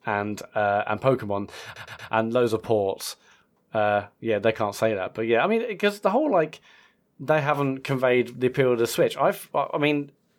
and uh, and Pokemon and loads of ports." Uh, yeah, they can't say that, but yeah, I mean, because the whole like, they haven't conveyed the appeal of the Switch. i I mean,